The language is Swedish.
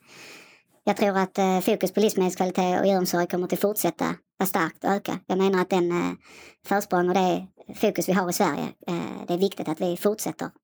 Jag tror att eh, fokus på livsmedelskvalitet och djuromsorg kommer att fortsätta vara starkt och öka. Jag menar att den eh, försprång och det fokus vi har i Sverige det är viktigt att vi fortsätter